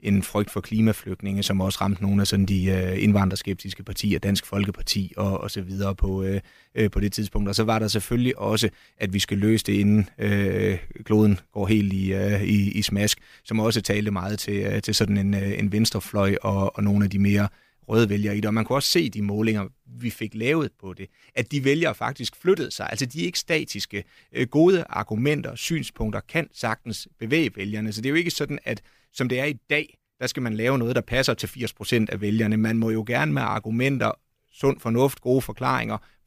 en frygt for klimaflygtninge, som også ramte nogle af sådan de øh, indvandrerskeptiske partier, Dansk Folkeparti og, og så videre på, øh, på det tidspunkt. Og så var der selvfølgelig også, at vi skal løse det, inden øh, kloden går helt i, øh, i, i, i smask, som også talte meget til, øh, til sådan en, øh, en venstrefløj og, og nogle af de mere... Røde vælgere i, det. og man kunne også se de målinger, vi fik lavet på det, at de vælgere faktisk flyttede sig. Altså de er ikke statiske. Gode argumenter og synspunkter kan sagtens bevæge vælgerne. Så det er jo ikke sådan, at som det er i dag, der skal man lave noget, der passer til 80 af vælgerne. Man må jo gerne med argumenter, sund fornuft, gode forklaringer